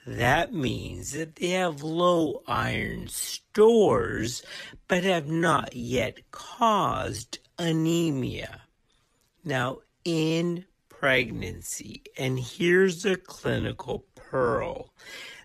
That means that they have low iron stores but have not yet caused anemia. Now in pregnancy and here's a clinical pearl